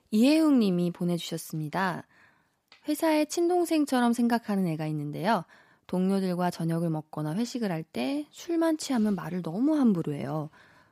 이혜웅 님이 보내주셨습니다. 회사에 친동생처럼 생각하는 애가 있는데요. 동료들과 저녁을 먹거나 회식을 할때 술만 취하면 말을 너무 함부로 해요.